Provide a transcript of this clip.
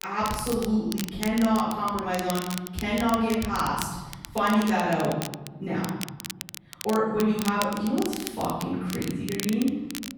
absolutely cannot compromise on, cannot get past, finding that out now. Or when you have, you know what's fucking crazy, Gareen?